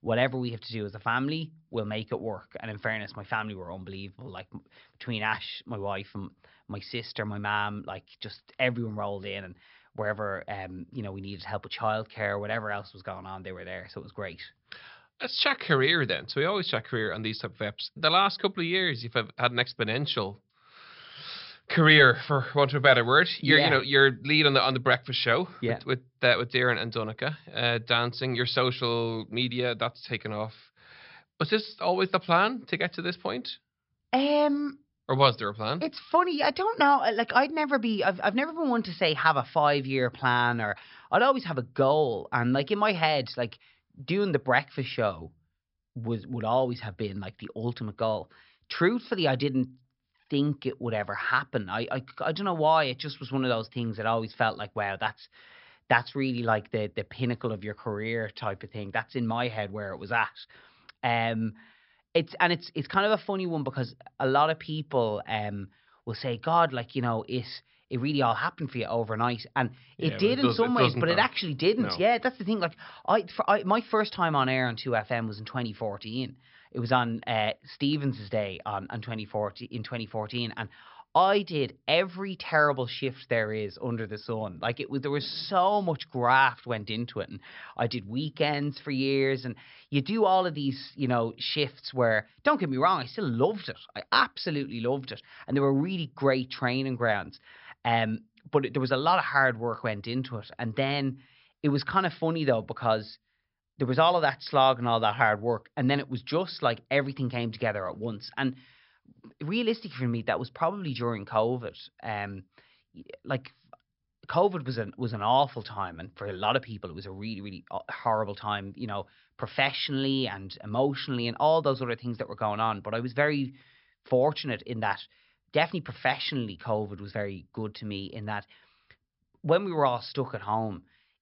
whatever we have to do as a family we'll make it work and in fairness my family were unbelievable like between ash my wife and my sister my mom like just everyone rolled in and wherever um, you know we needed help with childcare or whatever else was going on they were there so it was great let's check career then so we always check career on these type of apps the last couple of years if i've had an exponential Career, for want of a better word. You're yeah. you know, you're lead on the on the breakfast show yeah. with that with, uh, with Darren and Donica, uh dancing, your social media, that's taken off. Was this always the plan to get to this point? Um Or was there a plan? It's funny, I don't know. Like I'd never be I've, I've never been one to say have a five year plan or I'd always have a goal. And like in my head, like doing the breakfast show was would always have been like the ultimate goal. Truthfully, I didn't think it would ever happen I, I i don't know why it just was one of those things that always felt like wow that's that's really like the the pinnacle of your career type of thing that's in my head where it was at um it's and it's it's kind of a funny one because a lot of people um will say god like you know it's it really all happened for you overnight, and it yeah, did it in does, some ways, but burn. it actually didn't. No. Yeah, that's the thing. Like, I, for, I, my first time on air on Two FM was in 2014. It was on uh, Stevens' Day on on 2014 in 2014, and I did every terrible shift there is under the sun. Like it was, there was so much graft went into it, and I did weekends for years, and you do all of these, you know, shifts where don't get me wrong, I still loved it. I absolutely loved it, and there were really great training grounds. Um, but it, there was a lot of hard work went into it and then it was kind of funny though because there was all of that slog and all that hard work and then it was just like everything came together at once and realistically for me that was probably during covid um, like covid was an, was an awful time and for a lot of people it was a really really horrible time you know professionally and emotionally and all those other things that were going on but i was very fortunate in that Definitely professionally, COVID was very good to me in that when we were all stuck at home,